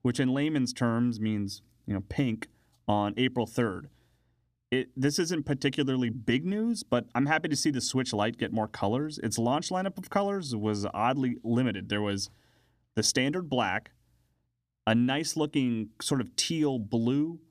which in layman's terms means you know pink, on April 3rd. It, this isn't particularly big news, but I'm happy to see the Switch Lite get more colors. Its launch lineup of colors was oddly limited. There was the standard black, a nice looking sort of teal blue,